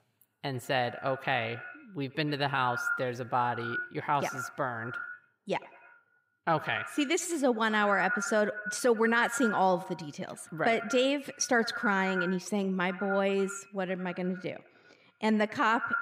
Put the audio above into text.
and said, "Okay, we've been to the house. There's a body. Your house yeah. is burned." Yeah. Okay. See, this is a one hour episode, so we're not seeing all of the details. Right. But Dave starts crying and he's saying, My boys, what am I going to do? And the cop